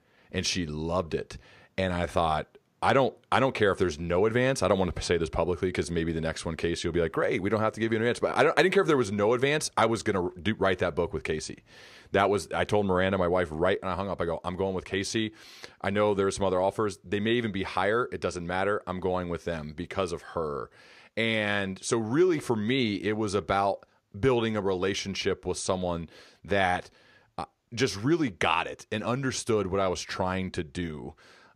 and she loved it and i thought i don't i don't care if there's no advance i don't want to say this publicly cuz maybe the next one casey will be like great we don't have to give you an advance but i, don't, I didn't care if there was no advance i was going to write that book with casey that was i told Miranda, my wife right and i hung up i go i'm going with casey i know there're some other offers they may even be higher it doesn't matter i'm going with them because of her and so really for me it was about building a relationship with someone that just really got it and understood what I was trying to do,